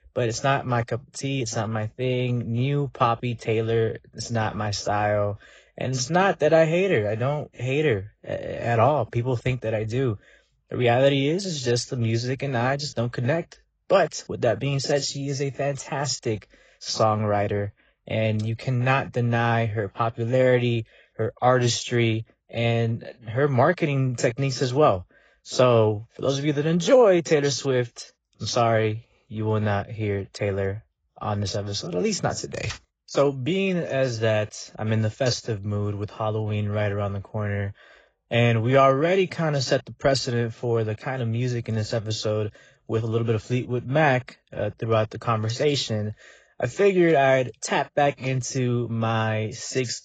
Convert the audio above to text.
but it's not my cup of tea, it's not my thing. New Poppy Taylor, it's not my style, and it's not that I hate her. I don't hate her at all. People think that I do. The reality is it's just the music and I just don't connect. But with that being said, she is a fantastic songwriter. And you cannot deny her popularity, her artistry, and her marketing techniques as well. So, for those of you that enjoy Taylor Swift, I'm sorry you will not hear Taylor on this episode, at least not today. So, being as that, I'm in the festive mood with Halloween right around the corner. And we already kind of set the precedent for the kind of music in this episode with a little bit of Fleetwood Mac uh, throughout the conversation. I figured I'd tap back into my 60s